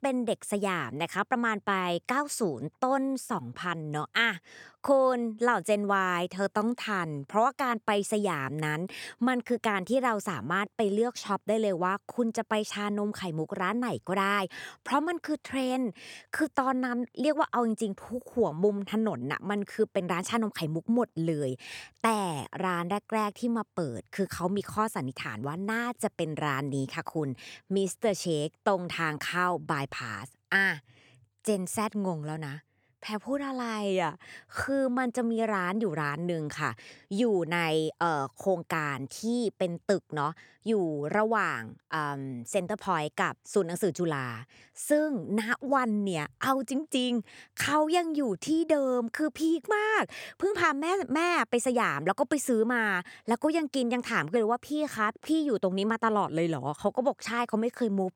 ่เป็นเด็กสยามนะคะประมาณไป90ต้น2000นเนาะอ่ะคุณเหล่าเจนวเธอต้องทันเพราะการไปสยามนั้นมันคือการที่เราสามารถไปเลือกช็อปได้เลยว่าคุณจะไปชานมไข่มุกร้านไหนก็ได้เพราะมันคือเทรนคือตอนนั้นเรียกว่าเอาจริงๆทุกหัวมุมถนนนะมันคือเป็นร้านชานมไข่มุกหมดเลยแต่ร้านแรกๆที่มาเปิดคือเขามีข้อสันนิษฐานว่าน่าจะเป็นร้านนี้ค่ะคุณมิสเตอร์เชคตรงทางเข้า Bypass อ่ะเจนแซดงงแล้วนะแพรพูดอะไรอ่ะคือมันจะมีร้านอยู่ร้านหนึ่งค่ะอยู่ในโครงการที่เป็นตึกเนาะอยู่ระหว่างเซ็นเตอร์พอยต์กับศูนย์หนังสือจุฬาซึ่งณวันเนี่ยเอาจริงๆเขายังอยู่ที่เดิมคือพีกมากเพิ่งพาแม่แม่ไปสยามแล้วก็ไปซื้อมาแล้วก็ยังกินยังถามกันเลยว่าพี่ครับพี่อยู่ตรงนี้มาตลอดเลยเหรอเขาก็บอกใช่เขาไม่เคยมูฟ